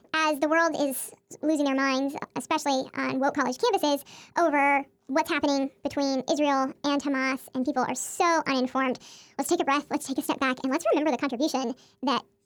as the world is losing their minds, especially on woke college campuses, over what's happening between Israel and Hamas, and people are so uninformed. Let's take a breath, let's take a step back, and let's remember the contribution that